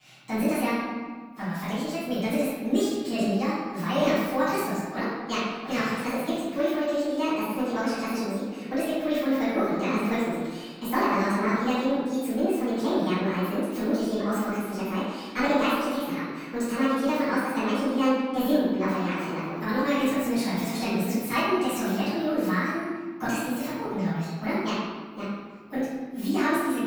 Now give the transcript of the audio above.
dann mhm. sind das ja Warte mal, verdenke ich mich jetzt? Nee, dann sind es nicht Kirchenlieder, weil genau. eben vor Christus, oder? Ja. Okay, genau, krass. also es gibt polyphone Kirchenlieder, das ist dann die orgische klassische Musik, und es gibt polyphone Folklorelieder, also Volksmusik. Es soll aber laut Tamar auch Lieder geben, die zumindest von den Klängen her uralt sind, vermutlich eben aus vorchristlicher Zeit, aber eben geistliche Texte haben. Und Tamar geht hier davon aus, dass bei manchen Liedern der Sinn im Laufe der Jahre verändert wurde. Aber nochmal ganz kurz zum Mitschreiben, fürs Verständnis. Mhm. Zu Zeiten der Sowjetunion waren Gottesdienste verboten, glaube ich, oder? Ja. Und wie haben es diese